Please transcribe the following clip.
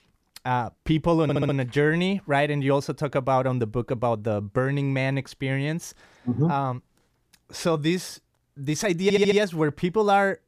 uh, people on a journey, right? And you also talk about on the book about the Burning Man experience. Mm-hmm. Um, so these these ideas where people are